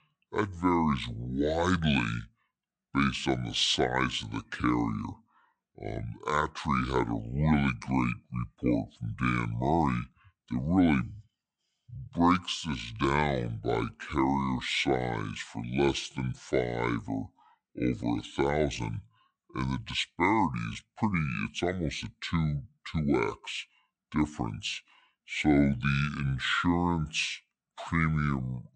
that varies widely based on the size of the carrier. Um, Atrey had a really great report from Dan Murray that really breaks this down by carrier size for less than five or over a thousand, and the disparity is pretty. It's almost a two two x difference. So the insurance premium